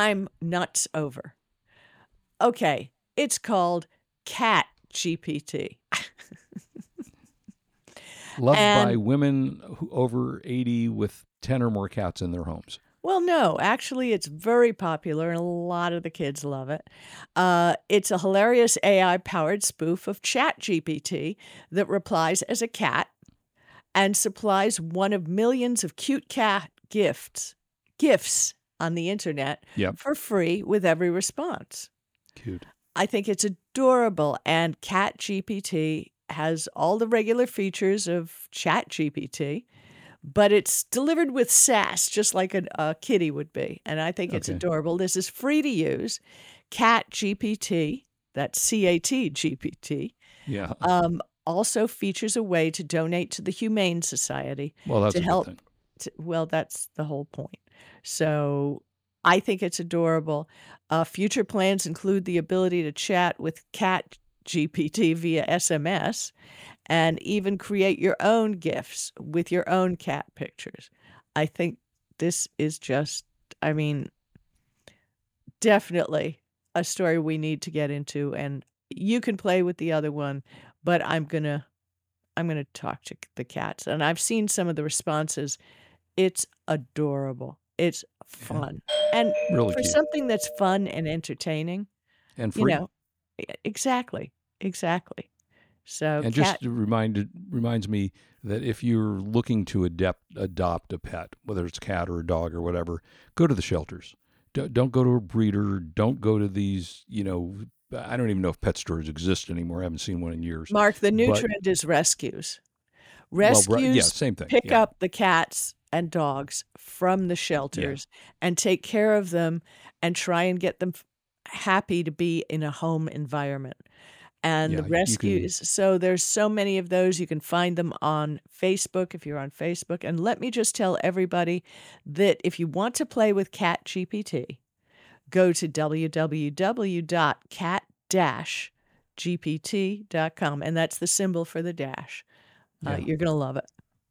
i'm nuts over okay it's called cat gpt loved and, by women who, over 80 with 10 or more cats in their homes well no actually it's very popular and a lot of the kids love it uh, it's a hilarious ai-powered spoof of chatgpt that replies as a cat and supplies one of millions of cute cat gifts gifts on the internet yep. for free with every response cute i think it's adorable and catgpt has all the regular features of chatgpt but it's delivered with SAS just like a, a kitty would be. And I think it's okay. adorable. This is free to use. CAT GPT, that's C A T GPT, yeah. um, also features a way to donate to the Humane Society well, that's to a help. To, well, that's the whole point. So I think it's adorable. Uh, future plans include the ability to chat with CAT GPT via SMS. And even create your own gifts with your own cat pictures. I think this is just—I mean—definitely a story we need to get into. And you can play with the other one, but I'm gonna—I'm gonna talk to the cats. And I've seen some of the responses. It's adorable. It's fun and really for cute. something that's fun and entertaining and free. you know exactly exactly so and cat- just remind, it reminds me that if you're looking to adept, adopt a pet whether it's a cat or a dog or whatever go to the shelters D- don't go to a breeder don't go to these you know i don't even know if pet stores exist anymore i haven't seen one in years mark the nutrient is rescues rescues well, br- yeah, same thing. pick yeah. up the cats and dogs from the shelters yeah. and take care of them and try and get them happy to be in a home environment and yeah, the rescues can... so there's so many of those you can find them on facebook if you're on facebook and let me just tell everybody that if you want to play with cat gpt go to www.cat-gpt.com and that's the symbol for the dash yeah. uh, you're going to love it